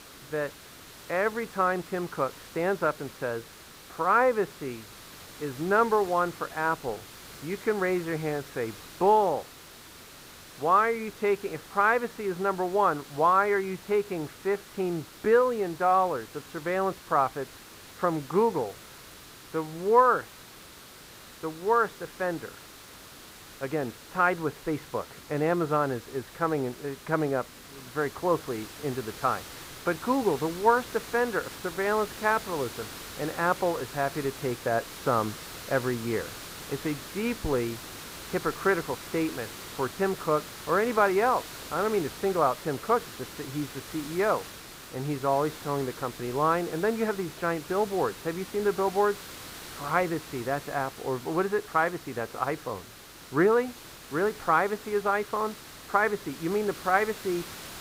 that every time tim cook stands up and says privacy is number one for apple you can raise your hand and say bull why are you taking if privacy is number one why are you taking $15 billion of surveillance profits from google the worst the worst offender again tied with facebook and amazon is, is coming, uh, coming up very closely into the tie but Google, the worst offender of surveillance capitalism, and Apple is happy to take that sum every year. It's a deeply hypocritical statement for Tim Cook or anybody else. I don't mean to single out Tim Cook, just that he's the CEO and he's always towing the company line. And then you have these giant billboards. Have you seen the billboards? Privacy, that's Apple. Or what is it? Privacy, that's iPhone. Really? Really? Privacy is iPhone? Privacy. You mean the privacy?